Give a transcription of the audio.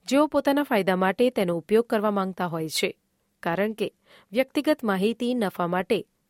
જેઓ પોતાના ફાયદા માટે તેનો ઉપયોગ કરવા માંગતા હોય છે કારણ કે વ્યક્તિગત માહિતી નફા માટે